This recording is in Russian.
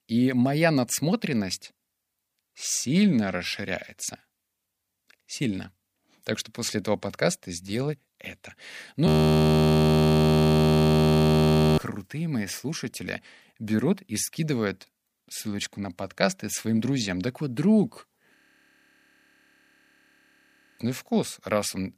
И моя надсмотренность сильно расширяется. Сильно. Так что после этого подкаста сделай это. Ну крутые мои слушатели берут и скидывают ссылочку на подкасты своим друзьям. Так вот, друг, прекрасный вкус, раз он